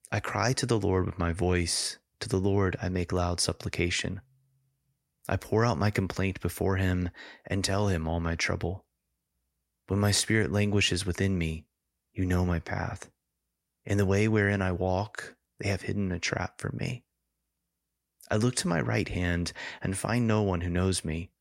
I cry to the Lord with my voice, to the Lord I make loud supplication. I pour out my complaint before him and tell him all my trouble. When my spirit languishes within me, you know my path in the way wherein I walk, they have hidden a trap for me. I look to my right hand and find no one who knows me.